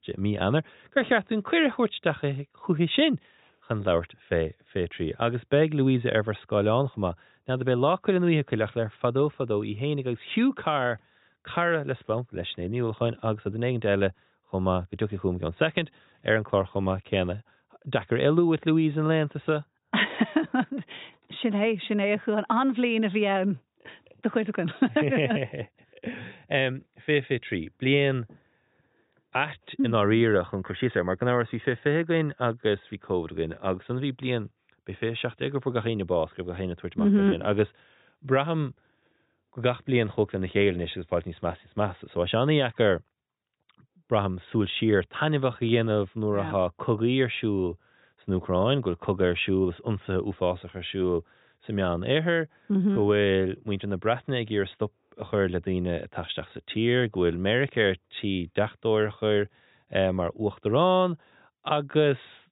me aner gar chyrtun queer hort dachhe chuheisin Fe laurt featry agus beg Louisa Ever verskall now na the be lockuid the uigher fado fado i agus Hugh Car Cara le spunk le shne newul choin agus at aneignteille chomh na gach second Aaron Clark chomh na dakar-elleu, with louise in at mm. in chan, shisear, agus agus, and lantès. Shine, schneid, ich of einen anliegen, the hütte I feier, feier, treue, at, in der reihe, ich kann es nicht ertragen, wie ich es fehle, augen, wie ich kovren, so lieben, bevor ich schaette, for so Sul Sulshir Tanivachian of Nuraha, yeah. Kogir Shul, Snukroin, Gulkogar Shul, Unse Ufasa shul, Simeon Eher, mm-hmm. Gul Winton the Bratnegir stop her Ladina Tashdak Satir, Gul Meriker T Dachdor Mar Emma um,